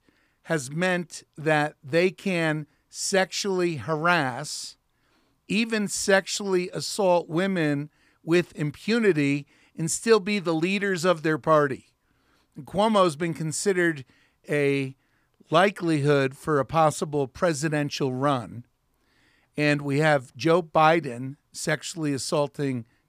has meant that they can sexually harass. Even sexually assault women with impunity and still be the leaders of their party. And Cuomo's been considered a likelihood for a possible presidential run. And we have Joe Biden sexually assaulting